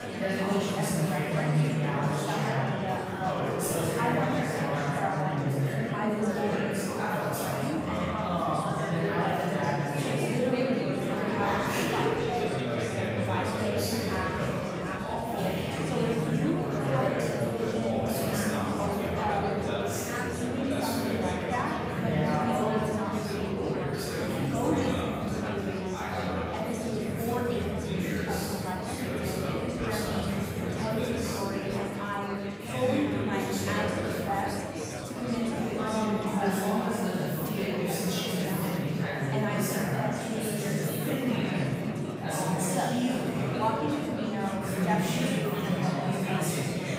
use weight as a reference to give you some idea of how much extra I was carrying on my frame and how much harder it was to literally go from couch to 5K, then from 5K to half, then from half to full. So if you have this vision, dream, hope of, Doing something like that, but you think it's not for you, go listen to episode 418 of the podcast. It's my fitness journey. I tell you the story and I fully do my absolute best to convince you that you should totally do a physical challenge. And I think that the new year is the perfect time for you to take that on. So, walking the Camino definitely was a highlight of my year.